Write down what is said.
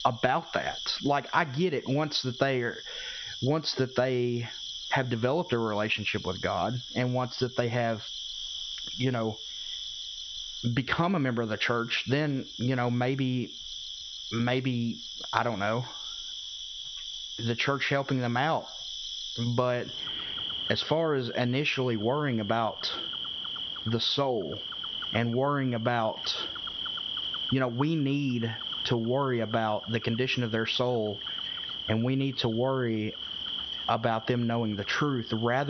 about that. Like I get it. Once that they are, once that they have developed a relationship with God and once that they have, you know, Become a member of the church, then, you know, maybe, maybe, I don't know, the church helping them out. But as far as initially worrying about the soul and worrying about, you know, we need to worry about the condition of their soul and we need to worry about them knowing the truth